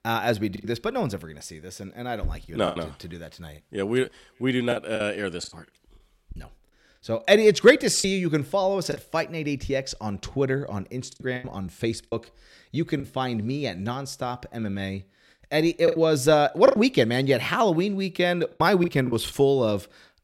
uh, as we do this, but no one's ever going to see this, and, and I don't like you, no, you no. To, to do that tonight. Yeah, we, we do not uh, air this part. So, Eddie, it's great to see you. You can follow us at Fight Night ATX on Twitter, on Instagram, on Facebook. You can find me at Nonstop MMA. Eddie, it was uh, what a weekend, man. You had Halloween weekend. My weekend was full of